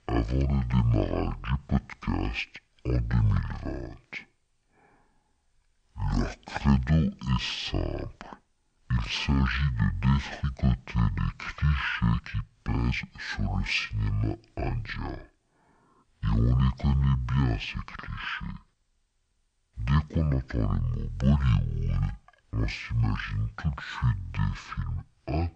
avant le démarrage du podcast en 2020. Leur credo est simple il s'agit de détricoter les clichés qui pèsent sur le cinéma indien. Et on les connaît bien, ces clichés. Dès qu'on entend le mot Bollywood, on s'imagine tout de suite des films